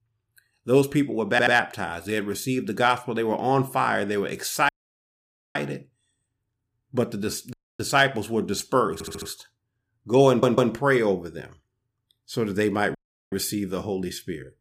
Those people were baptized. They had received the gospel. They were on fire. They were excited. But the dis- disciples were dispersed. Go and pray over them so that they might receive the Holy Spirit.